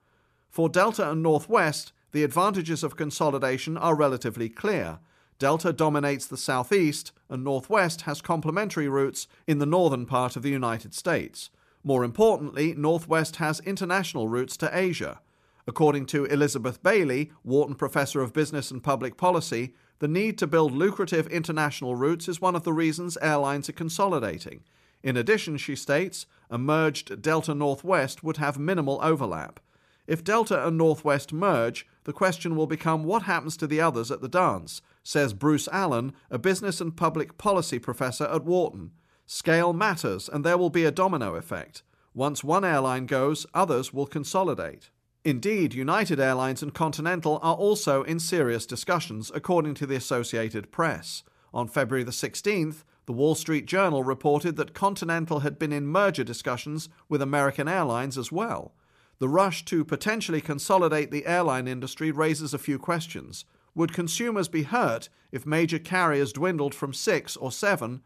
For Delta and Northwest, the advantages of consolidation are relatively clear. Delta dominates the southeast, and Northwest has complementary routes in the northern part of the United States. More importantly, Northwest has international routes to Asia. According to Elizabeth Bailey, Wharton Professor of Business and Public Policy, the need to build lucrative international routes is one of the reasons airlines are consolidating. In addition, she states, a merged Delta Northwest would have minimal overlap. If Delta and Northwest merge, the question will become what happens to the others at the dance, says Bruce Allen, a business and public policy professor at Wharton. Scale matters, and there will be a domino effect. Once one airline goes, others will consolidate. Indeed, United Airlines and Continental are also in serious discussions, according to the Associated Press. On February the 16th, the Wall Street Journal reported that Continental had been in merger discussions with American Airlines as well. The rush to potentially consolidate the airline industry raises a few questions. Would consumers be hurt if major carriers dwindled from six or seven